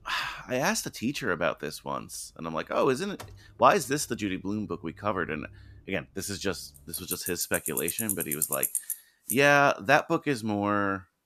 i asked a teacher about this once and i'm like oh isn't it why is this the judy bloom book we covered and Again, this is just this was just his speculation, but he was like, "Yeah, that book is more